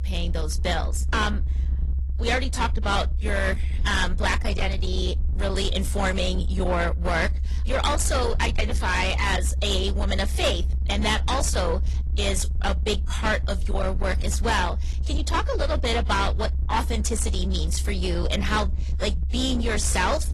paying those bills. Um, we already talked about your um, black identity really informing your work you're also identify as a woman of faith and that also is a big part of your work as well can you talk a little bit about what authenticity means for you and how like being yourself